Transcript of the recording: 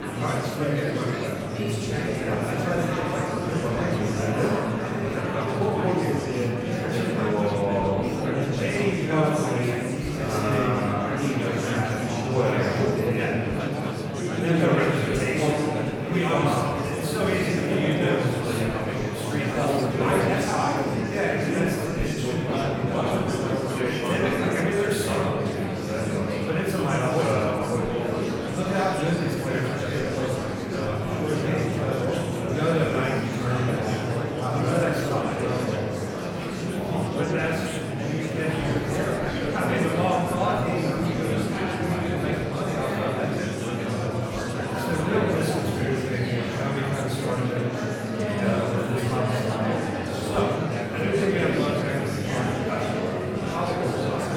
All right, so let me get to my point. It's changed now. That's why I didn't get like they're playing less. I think that coaches do care. There's some uh, AAU coaches are just the easiest thing, you know, to crap on. It's very you, easy. Yeah, they have no representation. We all just—it's so easy to view them as this street hustling. Pimps. I. That's how I view them. Yeah, and, and that's it, it. Should not be that way. And typically, I mean, there's some, but it's a minority. Look at how good these players are getting. You know, they're getting coached. And you go to a Nike tournament, and you're like, wow, now that's top level. But that's the kids you would pimp. I mean, the mom and paw team. Who are you going who are you getting making money off of? I, it's a real misconstrued thing. You know, Kobe kind of started it uh, with his comments. So I do think we have a load management problem. But I, the problem is this